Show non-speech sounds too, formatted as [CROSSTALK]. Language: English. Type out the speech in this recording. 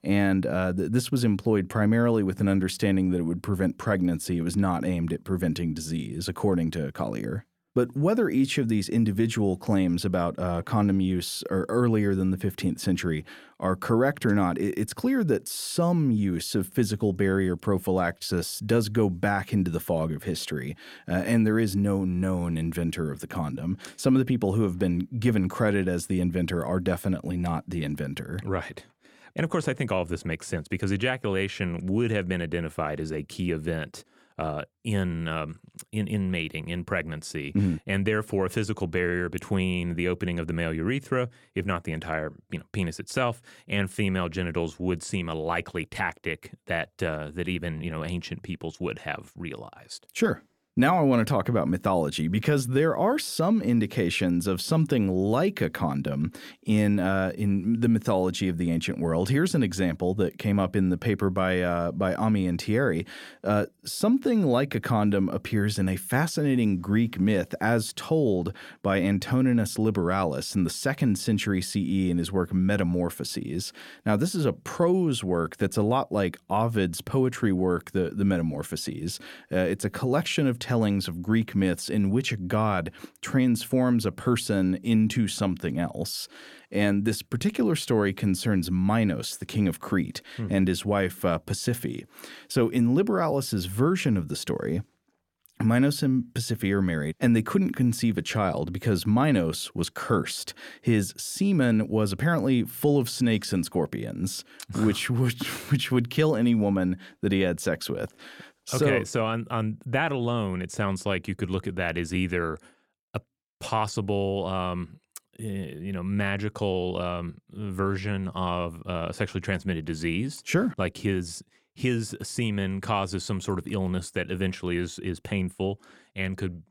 and uh, th- this was employed primarily with an understanding that it would prevent pregnancy it was not aimed at preventing disease according to collier but whether each of these individual claims about uh, condom use are earlier than the 15th century are correct or not it, it's clear that some use of physical barrier prophylaxis does go back into the fog of history uh, and there is no known inventor of the condom some of the people who have been given credit as the inventor are definitely not the inventor right and of course i think all of this makes sense because ejaculation would have been identified as a key event uh, in, um, in, in mating, in pregnancy, mm-hmm. and therefore a physical barrier between the opening of the male urethra, if not the entire you know, penis itself, and female genitals would seem a likely tactic that uh, that even you know ancient peoples would have realized. Sure. Now I want to talk about mythology because there are some indications of something like a condom in uh, in the mythology of the ancient world. Here's an example that came up in the paper by uh, by Ami and Thierry. Uh, something like a condom appears in a fascinating Greek myth as told by Antoninus Liberalis in the second century CE in his work Metamorphoses. Now this is a prose work that's a lot like Ovid's poetry work, the, the Metamorphoses. Uh, it's a collection of tellings of Greek myths in which a god transforms a person into something else. And this particular story concerns Minos, the king of Crete, mm. and his wife, uh, Pasiphae. So in Liberalis' version of the story, Minos and Pasiphae are married, and they couldn't conceive a child because Minos was cursed. His semen was apparently full of snakes and scorpions, [SIGHS] which, which which would kill any woman that he had sex with okay so on on that alone it sounds like you could look at that as either a possible um, you know magical um, version of uh, sexually transmitted disease sure like his his semen causes some sort of illness that eventually is is painful and could